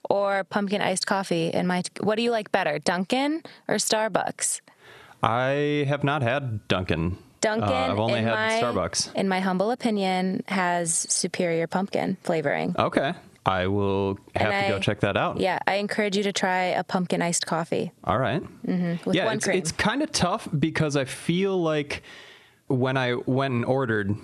or pumpkin iced coffee, in my. T- what do you like better, Dunkin' or Starbucks? I have not had Dunkin'. Dunkin'. Uh, I've only had my, Starbucks. In my humble opinion, has superior pumpkin flavoring. Okay, I will have and to I, go check that out. Yeah, I encourage you to try a pumpkin iced coffee. All right. Mm-hmm. With yeah, one it's, cream. it's kind of tough because I feel like. When I went and ordered